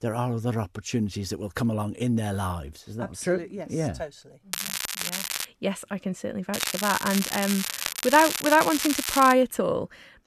there are other opportunities that will come along in their lives is that Absolute, true? yes yeah. totally yeah yeah. Yes, I can certainly vouch for that. And um, without without wanting to pry at all,